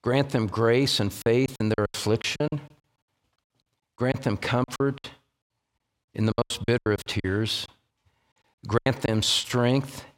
Grant them grace and faith in their affliction. Grant them comfort in the most bitter of tears. Grant them strength